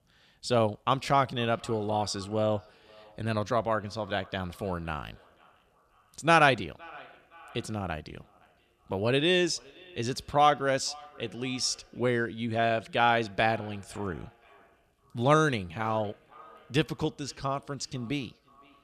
so i'm chalking it up to a loss as well and then i'll drop arkansas back down to four and nine it's not ideal it's not ideal but what it is is it's progress at least where you have guys battling through learning how difficult this conference can be